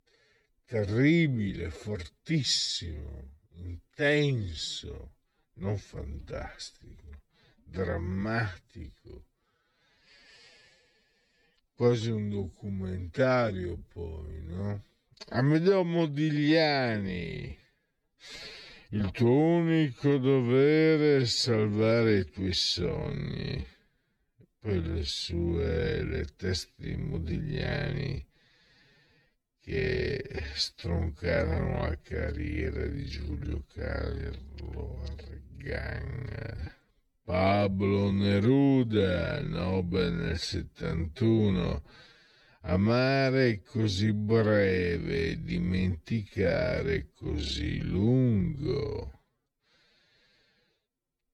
terribile, fortissimo, intenso, non fantastico, drammatico. Quasi un documentario poi, no? Amedeo Modigliani. Il tuo unico dovere è salvare i tuoi sogni. E poi le sue le teste di Modigliani che stroncarono la carriera di Giulio Carlo Argan. Pablo Neruda, Nobel nel 71, amare così breve, e dimenticare così lungo.